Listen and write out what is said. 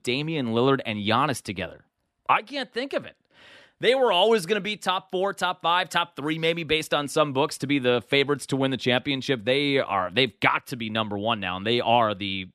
Damian Lillard and Giannis together. I can't think of it. They were always gonna be top four, top five, top three, maybe based on some books to be the favorites to win the championship. They are they've got to be number one now, and they are the